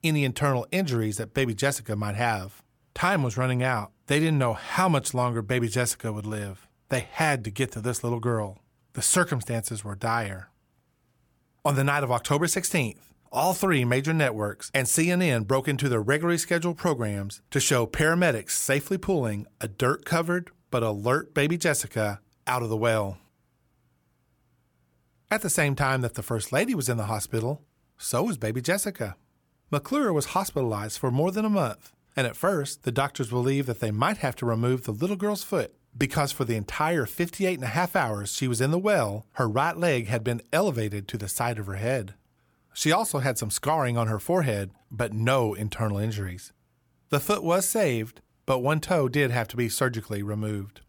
any internal injuries that baby Jessica might have. Time was running out. They didn't know how much longer baby Jessica would live. They had to get to this little girl. The circumstances were dire. On the night of October 16th, all three major networks and CNN broke into their regularly scheduled programs to show paramedics safely pulling a dirt covered but alert baby Jessica out of the well. At the same time that the First Lady was in the hospital, so was baby Jessica. McClure was hospitalized for more than a month, and at first, the doctors believed that they might have to remove the little girl's foot. Because for the entire fifty eight and a half hours she was in the well, her right leg had been elevated to the side of her head. She also had some scarring on her forehead, but no internal injuries. The foot was saved, but one toe did have to be surgically removed.